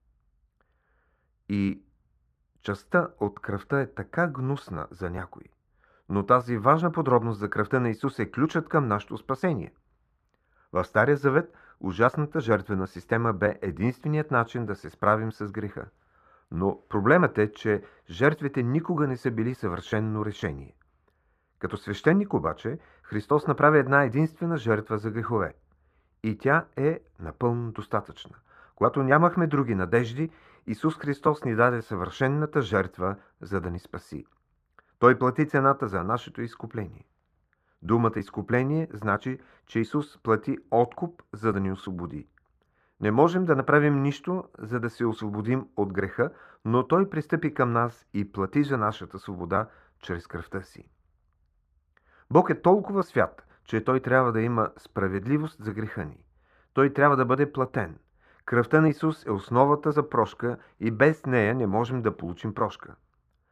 И частта от кръвта е така гнусна за някои. Но тази важна подробност за кръвта на Исус е ключът към нашето спасение. В Стария завет ужасната жертвена система бе единственият начин да се справим с греха. Но проблемът е, че жертвите никога не са били съвършено решение. Като свещеник обаче, Христос направи една единствена жертва за грехове. И тя е напълно достатъчна. Когато нямахме други надежди, Исус Христос ни даде съвършенната жертва, за да ни спаси. Той плати цената за нашето изкупление. Думата изкупление значи, че Исус плати откуп, за да ни освободи. Не можем да направим нищо, за да се освободим от греха, но Той пристъпи към нас и плати за нашата свобода чрез кръвта Си. Бог е толкова свят, че Той трябва да има справедливост за греха ни. Той трябва да бъде платен. Кръвта на Исус е основата за прошка и без нея не можем да получим прошка.